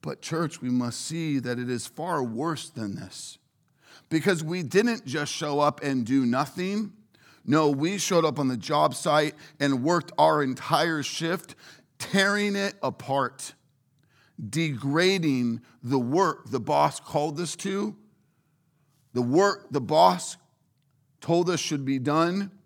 But, church, we must see that it is far worse than this because we didn't just show up and do nothing. No, we showed up on the job site and worked our entire shift, tearing it apart. Degrading the work the boss called us to, the work the boss told us should be done,